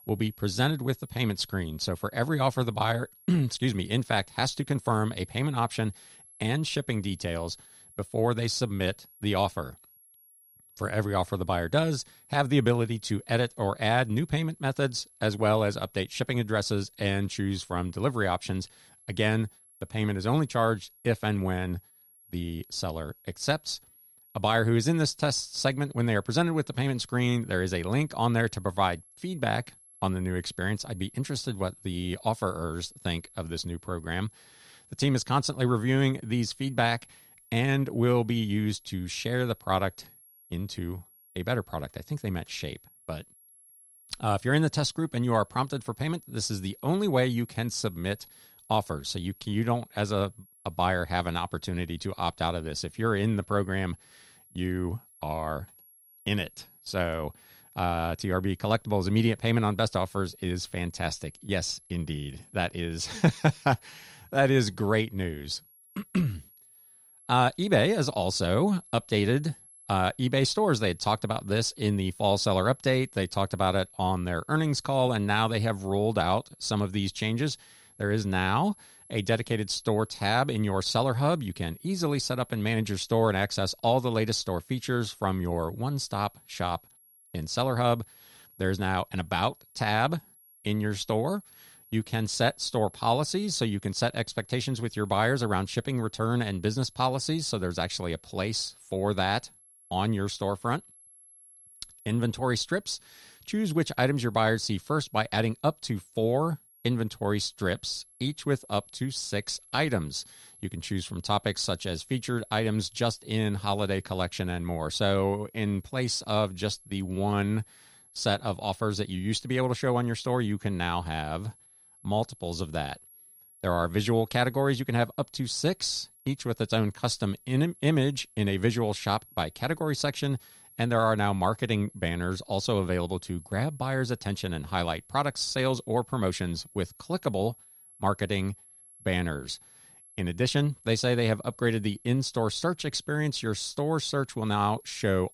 will be presented with the payment screen. So for every offer, the buyer, excuse me, in fact, has to confirm a payment option and shipping details before they submit the offer. For every offer the buyer does, have the ability to edit or add new payment methods, as well as update shipping addresses and choose from delivery options. Again, the payment is only charged if and when the seller accepts. A buyer who is in this test segment, when they are presented with the payment screen, there is a link on there to provide feedback on the new experience. I'd be interested what the offerers think of this new program. The team is constantly reviewing these feedback and will be used to share the product into a better product i think they met shape but uh, if you're in the test group and you are prompted for payment this is the only way you can submit offers so you can, you don't as a, a buyer have an opportunity to opt out of this if you're in the program you are in it so uh, trb collectibles immediate payment on best offers is fantastic yes indeed that is, that is great news uh, ebay has also updated uh, eBay stores. They had talked about this in the fall seller update. They talked about it on their earnings call, and now they have rolled out some of these changes. There is now a dedicated store tab in your seller hub. You can easily set up and manage your store and access all the latest store features from your one stop shop in Seller Hub. There's now an about tab in your store. You can set store policies. So you can set expectations with your buyers around shipping, return, and business policies. So there's actually a place for that. On your storefront, inventory strips. Choose which items your buyers see first by adding up to four inventory strips, each with up to six items. You can choose from topics such as featured items, just in holiday collection, and more. So, in place of just the one set of offers that you used to be able to show on your store, you can now have multiples of that. There are visual categories, you can have up to six each with its own custom in- image in a visual shop by category section and there are now marketing banners also available to grab buyers attention and highlight products sales or promotions with clickable marketing banners in addition they say they have upgraded the in-store search experience your store search will now show